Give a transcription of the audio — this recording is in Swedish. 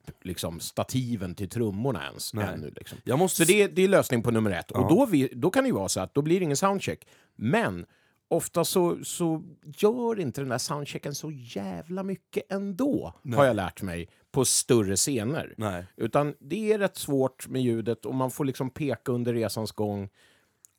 liksom, stativen till trummorna ens. Nej. Ännu, liksom. måste... så det, är, det är lösning på nummer ett. Ja. Och då, vi, då kan det ju vara så att då blir det ingen soundcheck. Men Ofta så, så gör inte den där soundchecken så jävla mycket ändå, Nej. har jag lärt mig, på större scener. Nej. Utan det är rätt svårt med ljudet och man får liksom peka under resans gång